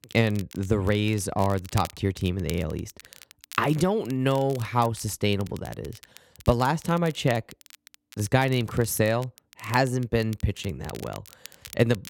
and the Rays are the top tier team in the AL East. I don't know how sustainable that is, but last time I checked, this guy named Chris Sale hasn't been pitching that well. And